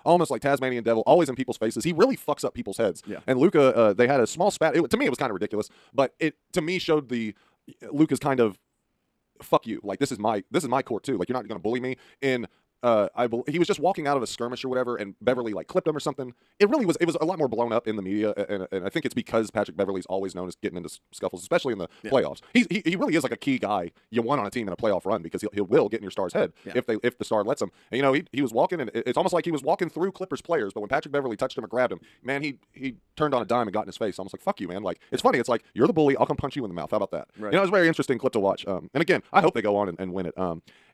almost like Tasmanian devil always in people's faces he really fucks up people's heads yeah and Luca uh they had a small spat it to me it was kind of ridiculous but it to me showed the Luca's kind of fuck you. Like this is my this is my court too. Like you're not going to bully me in uh I bu- he was just walking out of a skirmish or whatever and Beverly like clipped him or something. It really was it was a lot more blown up in the media and and I think it's because Patrick Beverly's always known as getting into scuffles especially in the yeah. playoffs. He's he he really is like a key guy. You won on a team in a playoff run because he'll, he'll will get in your star's head yeah. if they, if the star lets him. And, you know, he, he was walking and it, it's almost like he was walking through Clippers players. But when Patrick Beverly touched him or grabbed him, man, he, he turned on a dime and got in his face. Almost like, fuck you, man. Like, it's yeah. funny. It's like, you're the bully. I'll come punch you in the mouth. How about that? Right. You know, it was a very interesting clip to watch. Um, and again, I hope they go on and, and win it. Um,